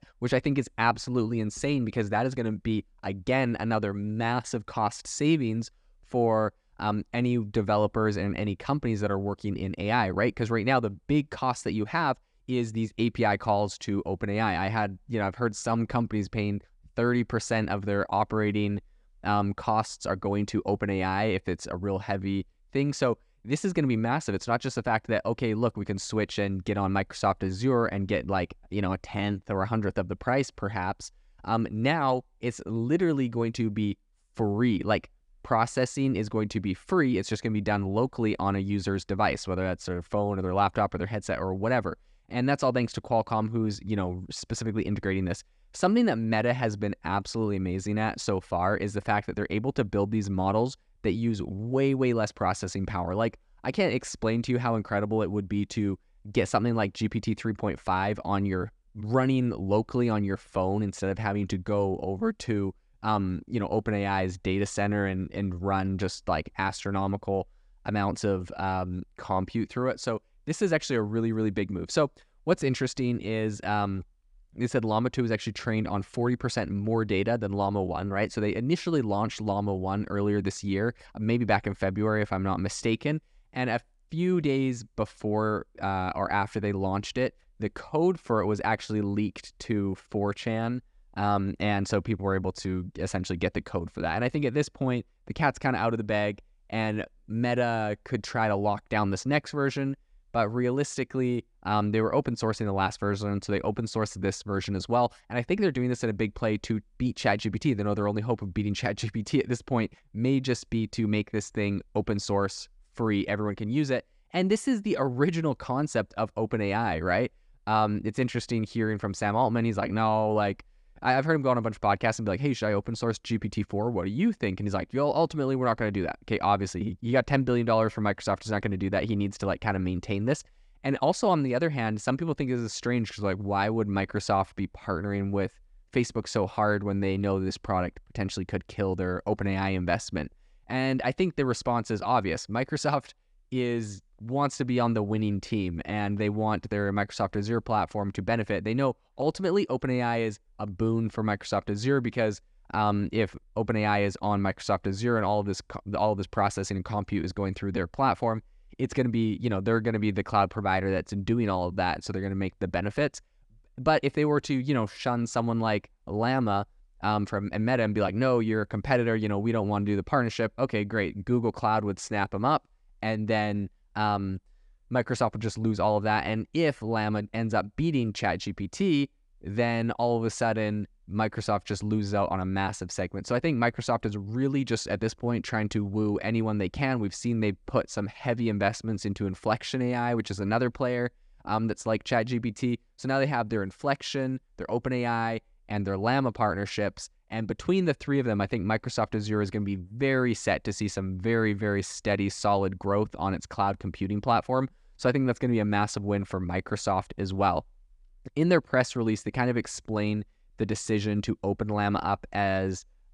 which I think is absolutely insane because that is going to be again another massive cost savings for um, any developers and any companies that are working in AI, right? Because right now the big cost that you have is these API calls to OpenAI. I had you know I've heard some companies paying. 30% of their operating um, costs are going to open ai if it's a real heavy thing so this is going to be massive it's not just the fact that okay look we can switch and get on microsoft azure and get like you know a tenth or a hundredth of the price perhaps um, now it's literally going to be free like processing is going to be free it's just going to be done locally on a user's device whether that's their phone or their laptop or their headset or whatever and that's all thanks to qualcomm who's you know specifically integrating this Something that Meta has been absolutely amazing at so far is the fact that they're able to build these models that use way way less processing power. Like I can't explain to you how incredible it would be to get something like GPT 3.5 on your running locally on your phone instead of having to go over to um, you know OpenAI's data center and and run just like astronomical amounts of um, compute through it. So this is actually a really really big move. So what's interesting is. Um, they said Llama Two is actually trained on 40% more data than Llama One, right? So they initially launched Llama One earlier this year, maybe back in February if I'm not mistaken. And a few days before uh, or after they launched it, the code for it was actually leaked to 4chan, um, and so people were able to essentially get the code for that. And I think at this point, the cat's kind of out of the bag, and Meta could try to lock down this next version. But realistically, um, they were open sourcing the last version, so they open sourced this version as well. And I think they're doing this in a big play to beat ChatGPT. They know their only hope of beating ChatGPT at this point may just be to make this thing open source free. Everyone can use it. And this is the original concept of open AI, right? Um, it's interesting hearing from Sam Altman. He's like, no, like. I've heard him go on a bunch of podcasts and be like, hey, should I open source GPT-4? What do you think? And he's like, yo, ultimately, we're not going to do that. Okay, obviously, you got $10 billion from Microsoft. He's not going to do that. He needs to, like, kind of maintain this. And also, on the other hand, some people think this is strange because, like, why would Microsoft be partnering with Facebook so hard when they know this product potentially could kill their open AI investment? And I think the response is obvious. Microsoft... Is wants to be on the winning team, and they want their Microsoft Azure platform to benefit. They know ultimately OpenAI is a boon for Microsoft Azure because um, if OpenAI is on Microsoft Azure and all of this all of this processing and compute is going through their platform, it's going to be you know they're going to be the cloud provider that's doing all of that. So they're going to make the benefits. But if they were to you know shun someone like Llama um, from and Meta and be like, no, you're a competitor. You know we don't want to do the partnership. Okay, great. Google Cloud would snap them up and then um, microsoft would just lose all of that and if Llama ends up beating chat gpt then all of a sudden microsoft just loses out on a massive segment so i think microsoft is really just at this point trying to woo anyone they can we've seen they put some heavy investments into inflection ai which is another player um, that's like chat gpt so now they have their inflection their open ai and their llama partnerships, and between the three of them, I think Microsoft Azure is going to be very set to see some very, very steady, solid growth on its cloud computing platform. So I think that's going to be a massive win for Microsoft as well. In their press release, they kind of explain the decision to open llama up as